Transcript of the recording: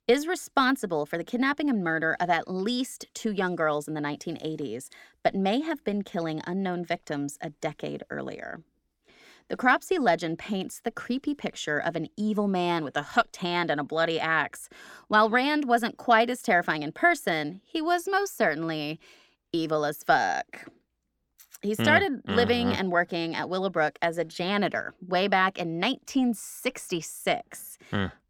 is responsible for the kidnapping and murder of at least two young girls in the 1980s but may have been killing unknown victims a decade earlier the Cropsey legend paints the creepy picture of an evil man with a hooked hand and a bloody axe. While Rand wasn't quite as terrifying in person, he was most certainly evil as fuck. He started mm. living mm. and working at Willowbrook as a janitor way back in 1966, mm.